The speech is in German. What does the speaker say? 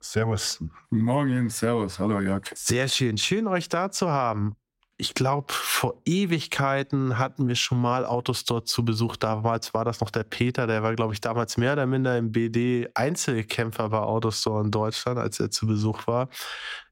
Servus. Morgen, Servus. Hallo, Jörg. Sehr schön, schön euch da zu haben. Ich glaube, vor Ewigkeiten hatten wir schon mal Autostore zu Besuch. Damals war das noch der Peter, der war, glaube ich, damals mehr oder minder im BD Einzelkämpfer bei Autostore in Deutschland, als er zu Besuch war.